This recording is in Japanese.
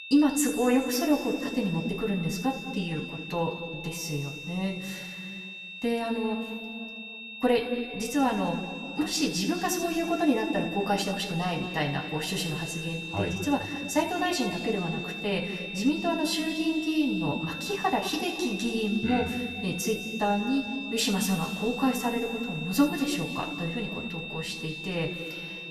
今都合よくそれを縦に持ってくるんですかっていうことですよね。であのこれ実はあのもし自分がそういうことになったら公開してほしくないみたいなこう趣旨の発言って、はい、実は斉藤大臣だけではなくて自民党の衆議院議員の牧原秀樹議員も、うん、ツイッターに「ウ島さんは公開されることを望むでしょうか?」というふうにこう投稿していて。